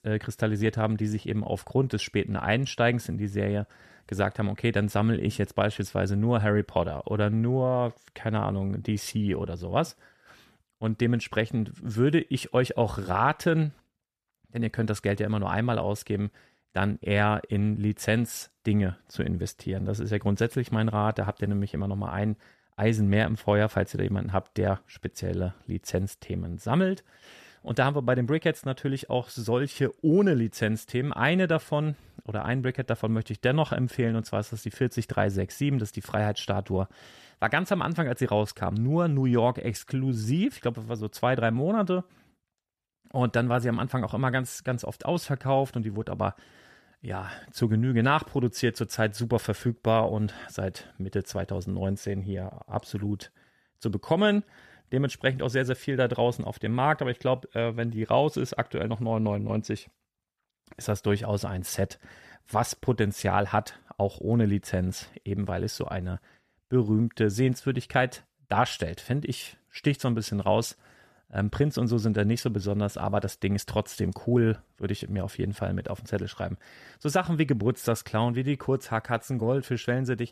äh, haben, die sich eben aufgrund des späten Einsteigens in die Serie gesagt haben: Okay, dann sammle ich jetzt beispielsweise nur Harry Potter oder nur, keine Ahnung, DC oder sowas. Und dementsprechend würde ich euch auch raten, denn ihr könnt das Geld ja immer nur einmal ausgeben, dann eher in Lizenzdinge zu investieren. Das ist ja grundsätzlich mein Rat. Da habt ihr nämlich immer nochmal ein Eisen mehr im Feuer, falls ihr da jemanden habt, der spezielle Lizenzthemen sammelt. Und da haben wir bei den Brickets natürlich auch solche ohne Lizenzthemen. Eine davon oder ein Bricket davon möchte ich dennoch empfehlen. Und zwar ist das die 40367. Das ist die Freiheitsstatue. War ganz am Anfang, als sie rauskam, nur New York exklusiv. Ich glaube, das war so zwei, drei Monate. Und dann war sie am Anfang auch immer ganz, ganz oft ausverkauft. Und die wurde aber, ja, zur Genüge nachproduziert. Zurzeit super verfügbar und seit Mitte 2019 hier absolut zu bekommen. Dementsprechend auch sehr, sehr viel da draußen auf dem Markt. Aber ich glaube, wenn die raus ist, aktuell noch 9,99, ist das durchaus ein Set, was Potenzial hat, auch ohne Lizenz, eben weil es so eine. Berühmte Sehenswürdigkeit darstellt. Finde ich, sticht so ein bisschen raus. Ähm, Prinz und so sind da nicht so besonders, aber das Ding ist trotzdem cool. Würde ich mir auf jeden Fall mit auf den Zettel schreiben. So Sachen wie Geburtstagsklauen, wie die Kurzhaarkatzen, Goldfisch,